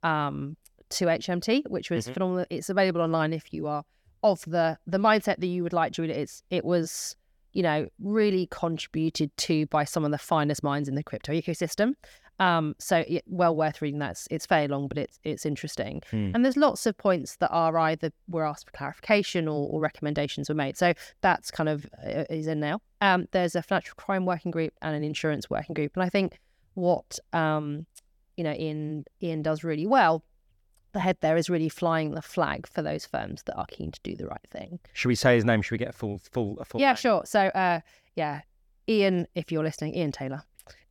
um, to hmt which was mm-hmm. phenomenal it's available online if you are of the, the mindset that you would like to join it it was you know really contributed to by some of the finest minds in the crypto ecosystem um so it, well worth reading That's it's, it's fairly long but it's it's interesting hmm. and there's lots of points that are either were asked for clarification or, or recommendations were made so that's kind of uh, is in now um there's a financial crime working group and an insurance working group and i think what um you know in ian does really well the head there is really flying the flag for those firms that are keen to do the right thing should we say his name should we get a full full, a full yeah name? sure so uh yeah ian if you're listening ian taylor